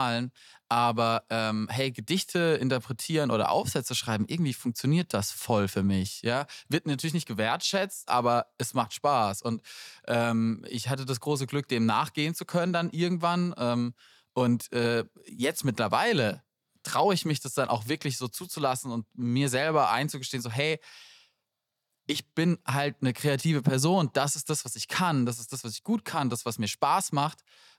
Aber ähm, hey, Gedichte interpretieren oder Aufsätze schreiben, irgendwie funktioniert das voll für mich. Ja, wird natürlich nicht gewertschätzt, aber es macht Spaß. Und ähm, ich hatte das große Glück, dem nachgehen zu können dann irgendwann. Ähm, und äh, jetzt mittlerweile traue ich mich, das dann auch wirklich so zuzulassen und mir selber einzugestehen, so hey. Ich bin halt eine kreative Person. Das ist das, was ich kann. Das ist das, was ich gut kann. Das, was mir Spaß macht